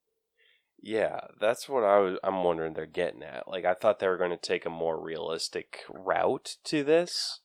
Yeah, that's what I was I'm wondering they're getting at. Like I thought they were gonna take a more realistic route to this.